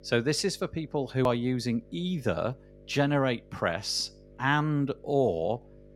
so this is for people who are using either generate press and or